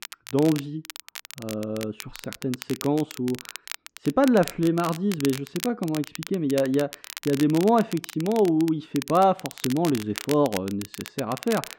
d'envie euh, sur certaines séquences ou c'est pas de la flémardise mais je sais pas comment expliquer mais il y, y, y a des moments effectivement où il fait pas forcément les efforts euh, nécessaires à faire